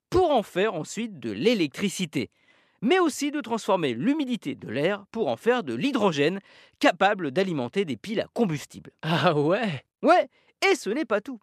pour en faire ensuite de l'électricité mais aussi de transformer l'humidité de l'air pour en faire de l'hydrogène capable d'alimenter des piles à combustible. Ah ouais Ouais, et ce n'est pas tout.